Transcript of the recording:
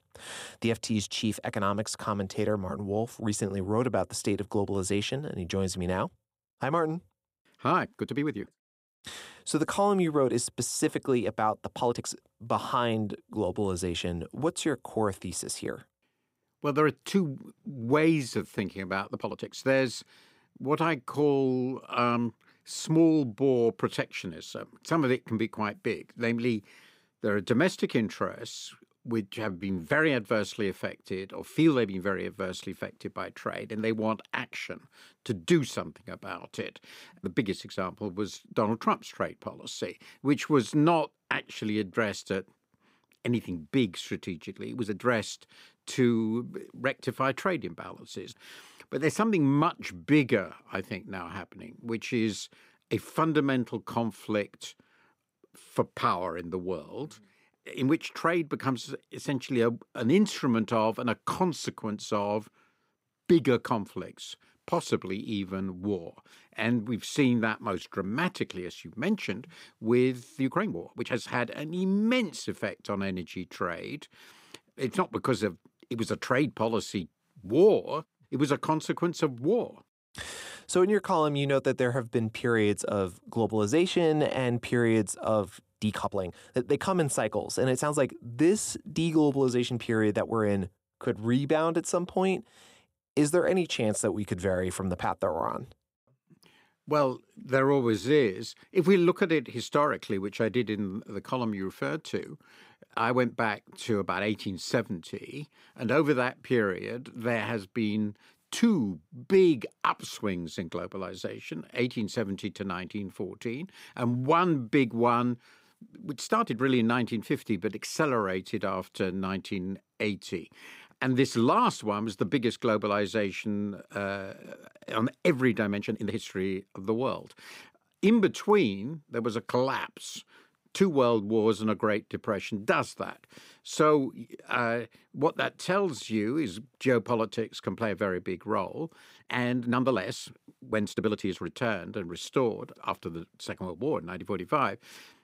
The FT's chief economics commentator Martin Wolf recently wrote about the state of globalization and he joins me now. Hi Martin. Hi, good to be with you. So the column you wrote is specifically about the politics behind globalization. What's your core thesis here? Well, there are two ways of thinking about the politics. There's what I call um, small bore protectionism. Some of it can be quite big. Namely, there are domestic interests which have been very adversely affected or feel they've been very adversely affected by trade, and they want action to do something about it. The biggest example was Donald Trump's trade policy, which was not actually addressed at anything big strategically, it was addressed to rectify trade imbalances but there's something much bigger i think now happening which is a fundamental conflict for power in the world in which trade becomes essentially a, an instrument of and a consequence of bigger conflicts possibly even war and we've seen that most dramatically as you mentioned with the ukraine war which has had an immense effect on energy trade it's not because of it was a trade policy war. it was a consequence of war. so in your column, you note that there have been periods of globalization and periods of decoupling. they come in cycles. and it sounds like this deglobalization period that we're in could rebound at some point. is there any chance that we could vary from the path that we're on? well, there always is. if we look at it historically, which i did in the column you referred to, I went back to about 1870, and over that period, there has been two big upswings in globalization 1870 to 1914, and one big one which started really in 1950, but accelerated after 1980. And this last one was the biggest globalization uh, on every dimension in the history of the world. In between, there was a collapse. Two world wars and a great depression does that. So, uh, what that tells you is geopolitics can play a very big role. And nonetheless, when stability is returned and restored after the Second World War in